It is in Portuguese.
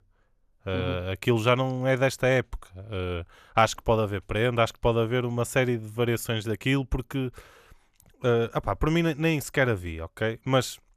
uhum. Aquilo já não é desta época. Uh, acho que pode haver prenda, acho que pode haver uma série de variações daquilo, porque. Uh, para mim nem, nem sequer havia, Ok mas